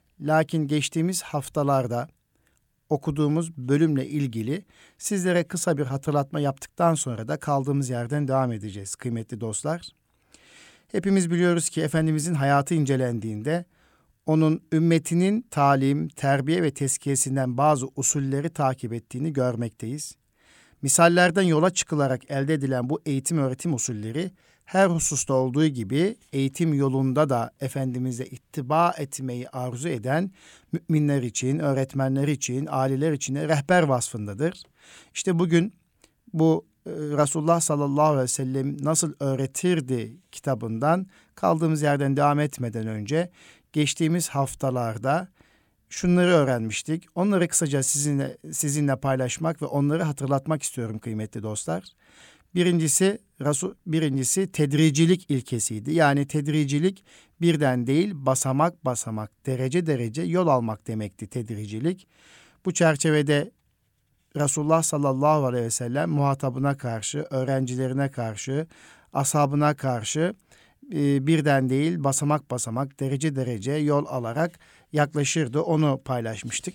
Lakin geçtiğimiz haftalarda okuduğumuz bölümle ilgili sizlere kısa bir hatırlatma yaptıktan sonra da kaldığımız yerden devam edeceğiz kıymetli dostlar. Hepimiz biliyoruz ki efendimizin hayatı incelendiğinde onun ümmetinin talim, terbiye ve teskiyesinden bazı usulleri takip ettiğini görmekteyiz. Misallerden yola çıkılarak elde edilen bu eğitim öğretim usulleri her hususta olduğu gibi eğitim yolunda da efendimize ittiba etmeyi arzu eden müminler için, öğretmenler için, aileler için de rehber vasfındadır. İşte bugün bu Resulullah sallallahu aleyhi ve sellem nasıl öğretirdi kitabından kaldığımız yerden devam etmeden önce geçtiğimiz haftalarda şunları öğrenmiştik. Onları kısaca sizinle sizinle paylaşmak ve onları hatırlatmak istiyorum kıymetli dostlar. Birincisi, birincisi tedricilik ilkesiydi. Yani tedricilik birden değil basamak basamak, derece derece yol almak demekti tedricilik. Bu çerçevede Resulullah sallallahu aleyhi ve sellem muhatabına karşı, öğrencilerine karşı, asabına karşı birden değil basamak basamak, derece derece yol alarak yaklaşırdı. Onu